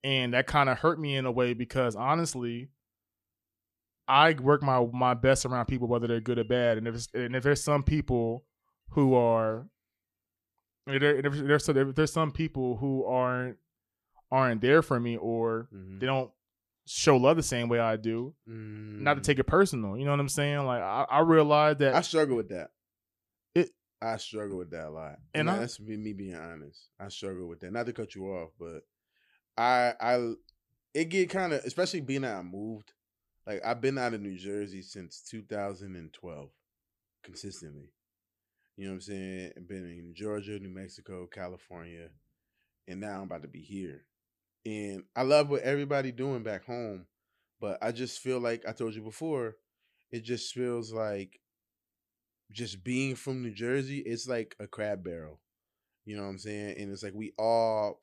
And that kind of hurt me in a way because honestly, I work my, my best around people, whether they're good or bad. And if, and if there's some people who are, there, there, so there, there's some people who aren't aren't there for me, or mm-hmm. they don't show love the same way I do. Mm-hmm. Not to take it personal, you know what I'm saying? Like I, I realize that I struggle with that. It, I struggle with that a lot. And now, I, that's me being honest. I struggle with that. Not to cut you off, but I, I, it get kind of, especially being out moved. Like I've been out of New Jersey since 2012, consistently you know what i'm saying I've been in georgia new mexico california and now i'm about to be here and i love what everybody doing back home but i just feel like i told you before it just feels like just being from new jersey it's like a crab barrel you know what i'm saying and it's like we all